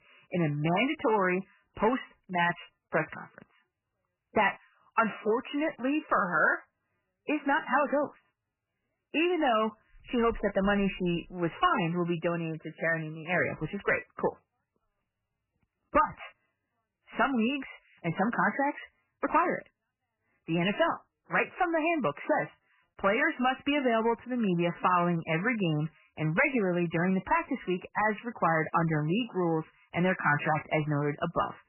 in a mandatory post match press conference. That, unfortunately for her, is not how it goes. Even though she hopes that the money she was fined will be donated to charity in the area, which is great. Cool. But some leagues and some contracts require it. The NFL, right from the handbook, says players must be available to the media following every game and regularly during the practice week as required under league rules and their contract as noted above.